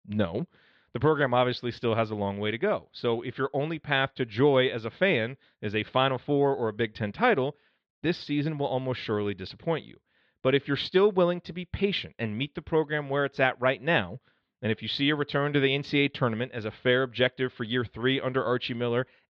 No. The program obviously still has a long way to go. So if your only path to joy as a fan is a Final 4 or a Big Ten title, this season will almost surely disappoint you. But if you're still willing to be patient and meet the program where it's at right now, and if you see a return to the NCAA tournament as a fair objective for year three under Archie Miller